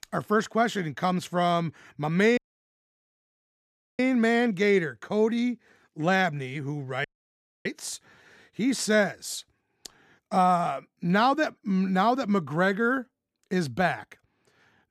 Our first question comes from my main man Gator Cody Labney, who writes. He says, uh, "Now that now that McGregor is back,